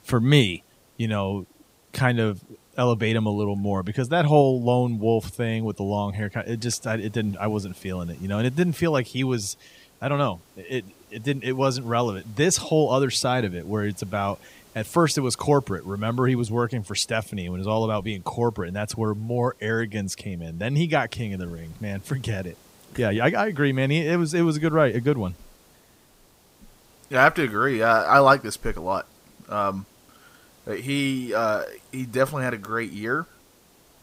for me. You know, kind of elevate him a little more because that whole lone wolf thing with the long hair, it just I, it didn't. I wasn't feeling it, you know, and it didn't feel like he was. I don't know. It, it it didn't. It wasn't relevant. This whole other side of it, where it's about. At first, it was corporate. Remember, he was working for Stephanie, when it was all about being corporate, and that's where more arrogance came in. Then he got king of the ring. Man, forget it. Yeah, yeah, I, I agree, man. He, it was it was a good right, a good one. Yeah, I have to agree. I, I like this pick a lot. Um, but he uh, he definitely had a great year.